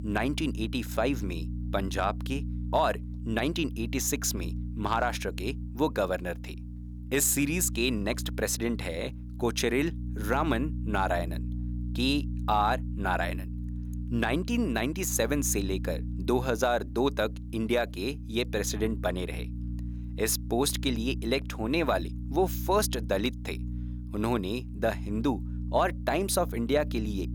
1985 में पंजाब के और 1986 में महाराष्ट्र के वो गवर्नर थे इस सीरीज के नेक्स्ट प्रेसिडेंट है कोचरिल रामन नारायणन के आर नारायणन 1997 से लेकर 2002 तक इंडिया के ये प्रेसिडेंट बने रहे इस पोस्ट के लिए इलेक्ट होने वाले वो फर्स्ट दलित थे उन्होंने द हिंदू और टाइम्स ऑफ इंडिया के लिए